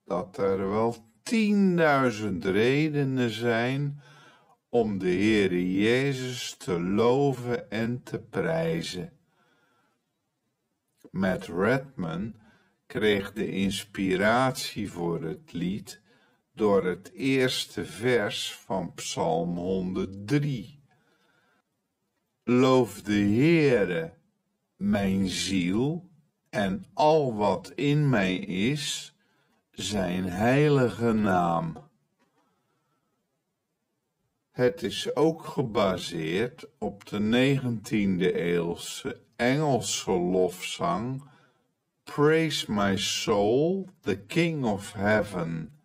dat er wel tienduizend redenen zijn... om de Heere Jezus te loven en te prijzen. Matt Redman kreeg de inspiratie voor het lied door het eerste vers van Psalm 103. Loof de Heere, mijn ziel, en al wat in mij is... Zijn heilige naam. Het is ook gebaseerd op de 19e eeuwse Engelse lofzang... Praise my soul, the king of heaven.